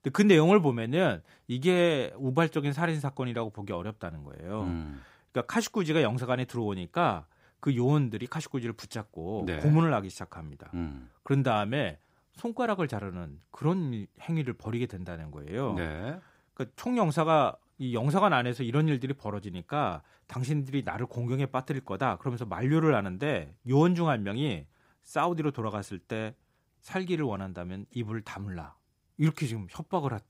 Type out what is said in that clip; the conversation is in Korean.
근데 근데 그 영을 보면은 이게 우발적인 살인 사건이라고 보기 어렵다는 거예요. 음. 그러니까 카시구지가 영사관에 들어오니까 그 요원들이 카시코지를 붙잡고 네. 고문을 하기 시작합니다. 음. 그런 다음에 손가락을 자르는 그런 행위를 벌이게 된다는 거예요. 네. 그 그러니까 총영사가 이 영사관 안에서 이런 일들이 벌어지니까 당신들이 나를 공경에 빠뜨릴 거다 그러면서 만류를 하는데 요원 중한 명이 사우디로 돌아갔을 때 살기를 원한다면 입을 다물라 이렇게 지금 협박을